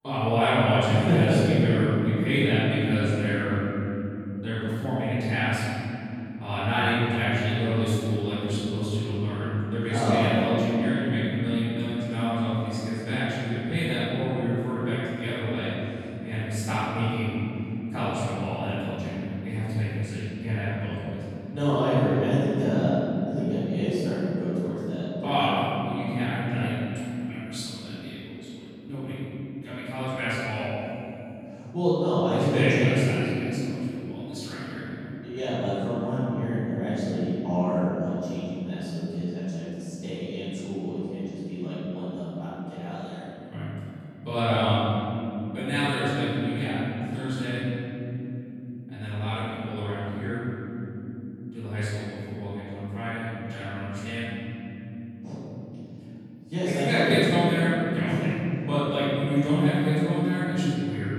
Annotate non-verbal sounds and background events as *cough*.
well, well, I don't watch it because *laughs* either we pay them because they're they're performing a task, uh, not able to actually go to the school like they're supposed to to learn. They're basically oh, NFL well, junior, yeah. and you're making a million, millions of dollars off of these kids' backs. So you either pay them or we revert it back to the other way and we stop making college football NFL junior. We have to make a decision. You can't have it both ways. No, I agree. And I think. Uh, I think NBA is starting to go towards that. Ah, uh, not... well, you can't. I I don't remember some of the NBA rules, but nobody. I mean, college basketball. Well, no, I is think they cha- but It's not as big as college football, at least around here, anyway. Yeah, but from what I'm hearing, they actually are like changing that so the kids actually have to stay in school. It can't just be like one done, by, get out of there. Right. But um, but now they're expecting you. Yeah, Thursday. And then a lot of people around here. Do the high school football games on Friday, which I don't understand. Yes, if you I got kids going there. Okay, *laughs* but like when you don't have kids going there, it's just weird.